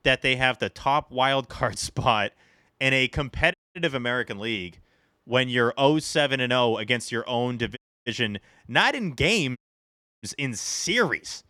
that they have the top wild card spot in a competitive American League. When you're 0 7 0 against your own division, not in games, in series.